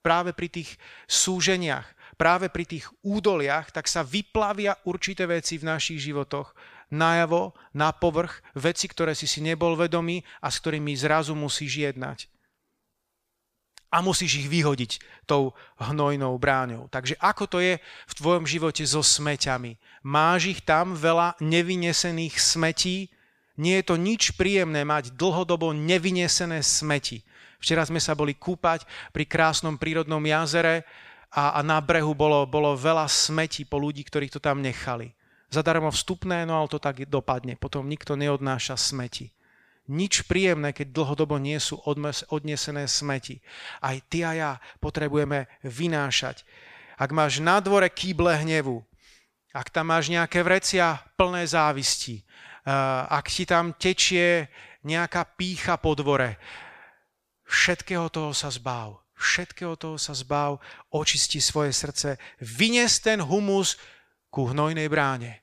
práve pri tých súženiach, práve pri tých údoliach, tak sa vyplavia určité veci v našich životoch, najavo, na povrch, veci, ktoré si si nebol vedomý a s ktorými zrazu musíš jednať a musíš ich vyhodiť tou hnojnou bráňou. Takže ako to je v tvojom živote so smeťami? Máš ich tam veľa nevynesených smetí? Nie je to nič príjemné mať dlhodobo nevynesené smeti. Včera sme sa boli kúpať pri krásnom prírodnom jazere a, na brehu bolo, bolo veľa smetí po ľudí, ktorí to tam nechali. Zadarmo vstupné, no ale to tak dopadne. Potom nikto neodnáša smeti. Nič príjemné, keď dlhodobo nie sú odnesené smeti. Aj ty a ja potrebujeme vynášať. Ak máš na dvore kýble hnevu, ak tam máš nejaké vrecia plné závistí, ak ti tam tečie nejaká pícha po dvore, všetkého toho sa zbav. Všetkého toho sa zbav. Očisti svoje srdce. Vynies ten humus ku hnojnej bráne.